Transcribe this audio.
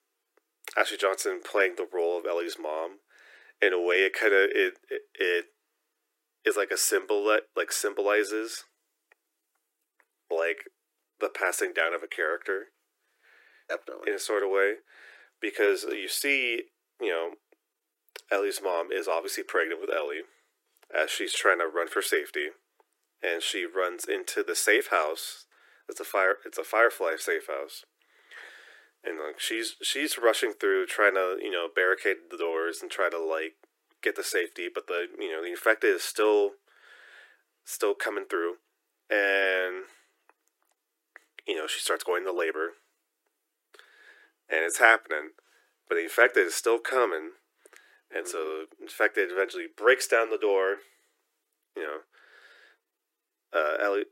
Ashley Johnson playing the role of Ellie's mom, in a way it kind of it, it it is like a symbol that like symbolizes like the passing down of a character, Definitely. in a sort of way, because you see you know Ellie's mom is obviously pregnant with Ellie as she's trying to run for safety, and she runs into the safe house. It's a fire. It's a firefly safe house. And like she's she's rushing through trying to, you know, barricade the doors and try to like get the safety, but the you know the infected is still still coming through. And you know, she starts going to labor. And it's happening, but the infected is still coming, and mm-hmm. so the infected eventually breaks down the door, you know. Uh